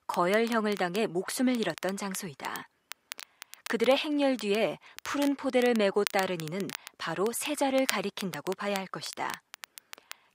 거열형을 당해 목숨을 잃었던 장소이다. 그들의 행렬 뒤에 푸른 포대를 메고 따르니는 바로 세자를 가리킨다고 봐야 할 것이다.